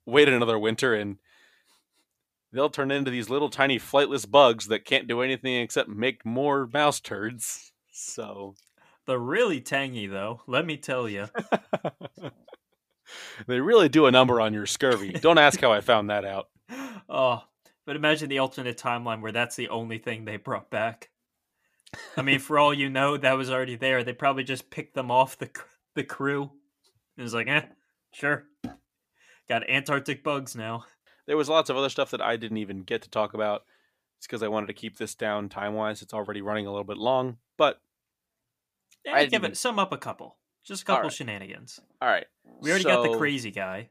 wait another winter and they'll turn into these little tiny flightless bugs that can't do anything except make more mouse turds. So they're really tangy, though. Let me tell you, they really do a number on your scurvy. Don't ask how I found that out. Oh, but imagine the alternate timeline where that's the only thing they brought back. I mean, for all you know, that was already there. They probably just picked them off the the crew. It was like, eh, sure. Got Antarctic bugs now. There was lots of other stuff that I didn't even get to talk about. It's because I wanted to keep this down time wise. It's already running a little bit long, but yeah, give it sum up a couple, just a couple all right. shenanigans. All right, we already so... got the crazy guy.